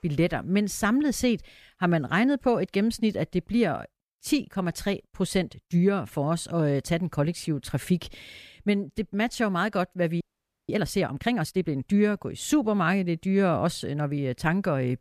billetter. Men samlet set har man regnet på et gennemsnit, at det bliver. 10,3 procent dyrere for os at tage den kollektive trafik. Men det matcher jo meget godt, hvad vi ellers ser omkring os. Det bliver dyrere at gå i supermarkedet, det er dyrere også, når vi tanker i